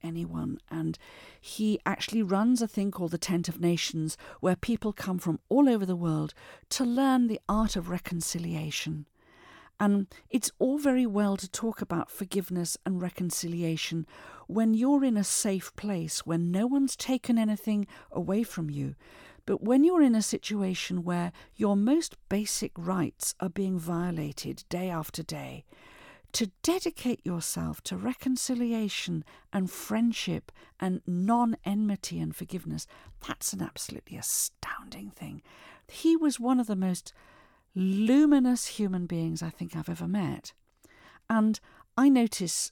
anyone. And he actually runs a thing called the Tent of Nations, where people come from all over the world to learn the art of reconciliation. And it's all very well to talk about forgiveness and reconciliation when you're in a safe place, when no one's taken anything away from you. But when you're in a situation where your most basic rights are being violated day after day, to dedicate yourself to reconciliation and friendship and non enmity and forgiveness, that's an absolutely astounding thing. He was one of the most. Luminous human beings, I think I've ever met. And I notice,